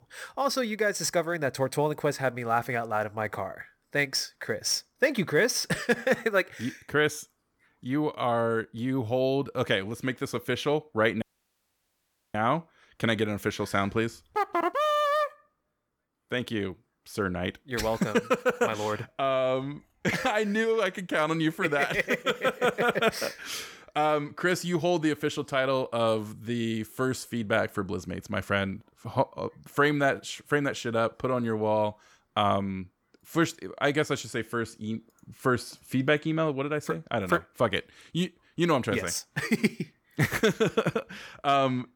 Also, you guys discovering that Tortola Quest had me laughing out loud in my car. Thanks, Chris. Thank you, Chris. like, Chris, you are you hold. Okay, let's make this official right now. Can I get an official sound, please? Thank you." Sir Knight, you're welcome, my lord. Um, I knew I could count on you for that. um, Chris, you hold the official title of the first feedback for Blizzmates, my friend. F- frame that, sh- frame that shit up. Put on your wall. Um, first, I guess I should say first, e- first feedback email. What did I say? For, I don't for, know. Fuck it. You, you know, what I'm trying yes. to say. um,